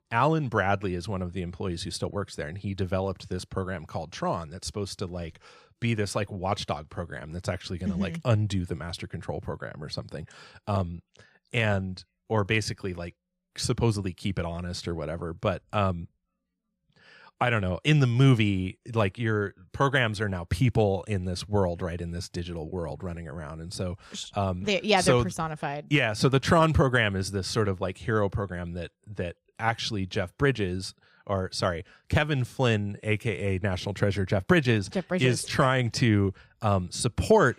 alan bradley is one of the employees who still works there and he developed this program called tron that's supposed to like be this like watchdog program that's actually gonna like undo the master control program or something um and or basically like supposedly keep it honest or whatever but um i don't know in the movie like your programs are now people in this world right in this digital world running around and so um they, yeah so, they're personified yeah so the tron program is this sort of like hero program that that actually jeff bridges or, sorry, Kevin Flynn, aka National Treasurer Jeff, Jeff Bridges, is trying to um, support